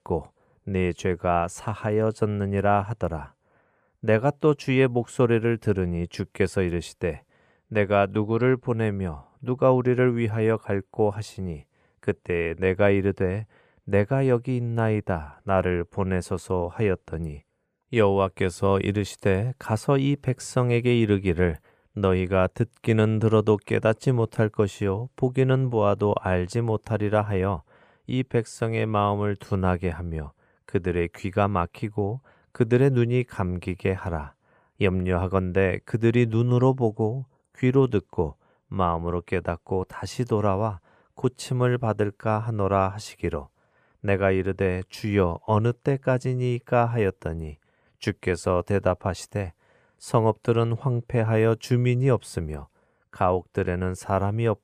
내 죄가 사하여졌느니라 하더라. 내가 또 주의 목소리를 들으니 주께서 이르시되 내가 누구를 보내며 누가 우리를 위하여 갈고 하시니 그때 내가 이르되 내가 여기 있나이다 나를 보내소서 하였더니 여호와께서 이르시되 가서 이 백성에게 이르기를 너희가 듣기는 들어도 깨닫지 못할 것이요 보기는 보아도 알지 못하리라 하여 이 백성의 마음을 둔하게 하며 그들의 귀가 막히고 그들의 눈이 감기게 하라 염려하건대 그들이 눈으로 보고 귀로 듣고 마음으로 깨닫고 다시 돌아와 고침을 받을까 하노라 하시기로, 내가 이르되 주여 어느 때까지니까 하였더니 주께서 대답하시되 성업들은 황폐하여 주민이 없으며 가옥들에는 사람이